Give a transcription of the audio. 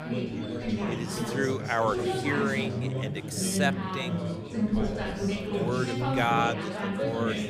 It is through our hearing and accepting of the word of God that the Lord.